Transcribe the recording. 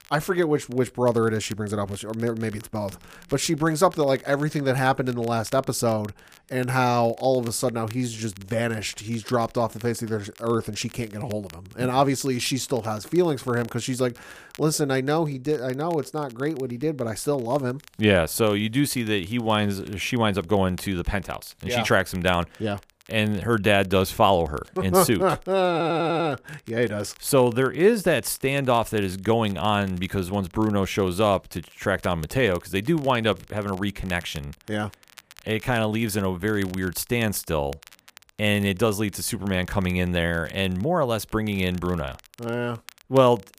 I forget which which brother it is. She brings it up with, or maybe it's both. But she brings up the, like everything that happened in the last episode, and how all of a sudden now he's just vanished. He's dropped off the face of the earth, and she can't get a hold of him. And obviously, she still has feelings for him because she's like, "Listen, I know he did. I know it's not great what he did, but I still love him." Yeah. So you do see that he winds. She winds up going to the penthouse, and yeah. she tracks him down. Yeah and her dad does follow her in suit yeah he does so there is that standoff that is going on because once bruno shows up to track down mateo because they do wind up having a reconnection yeah it kind of leaves in a very weird standstill and it does lead to superman coming in there and more or less bringing in bruno oh, yeah well